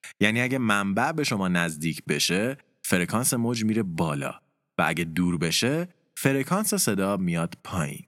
یعنی اگه منبع به شما نزدیک بشه فرکانس موج میره بالا و اگه دور بشه فرکانس صدا میاد پایین